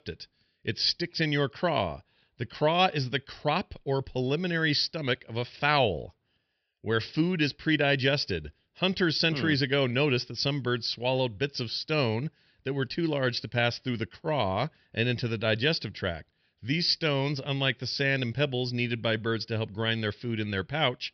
it, it sticks in your craw. The craw is the crop or preliminary stomach of a fowl where food is predigested. Hunters centuries ago noticed that some birds swallowed bits of stone that were too large to pass through the craw and into the digestive tract. These stones, unlike the sand and pebbles needed by birds to help grind their food in their pouch,